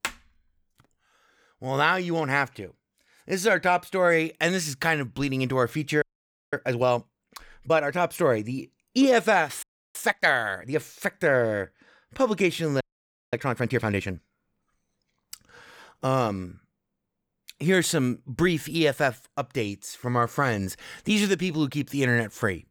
Well, now you won't have to. This is our top story, and this is kind of bleeding into our feature as well. But our top story: the EFF factor, the Effector, Publication of the Electronic Frontier Foundation. Um. Here's some brief EFF updates from our friends. These are the people who keep the internet free,